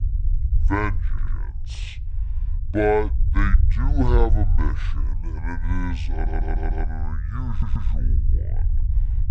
vengeance, but they do have a mission and it is an unusual one.